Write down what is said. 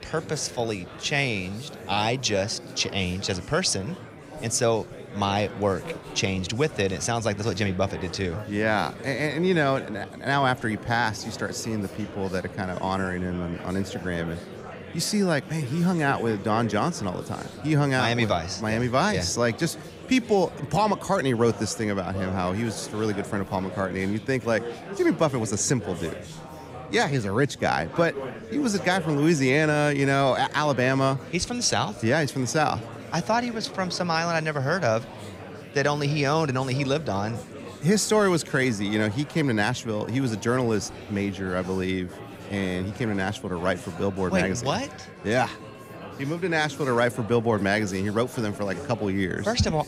purposefully changed. I just changed as a person. And so my work changed with it. And it sounds like that's what Jimmy Buffett did too. Yeah. And, and, and you know, now after he passed, you start seeing the people that are kind of honoring him on, on Instagram. And you see, like, man, he hung out with Don Johnson all the time. He hung out Miami with Miami Vice. Miami yeah. Vice. Yeah. Like, just. People Paul McCartney wrote this thing about him, how he was just a really good friend of Paul McCartney. And you'd think like Jimmy Buffett was a simple dude. Yeah, he's a rich guy. But he was a guy from Louisiana, you know, a- Alabama. He's from the South. Yeah, he's from the South. I thought he was from some island I'd never heard of that only he owned and only he lived on. His story was crazy. You know, he came to Nashville. He was a journalist major, I believe, and he came to Nashville to write for Billboard Wait, Magazine. What? Yeah. He moved to Nashville to write for Billboard magazine. He wrote for them for like a couple of years. First of all,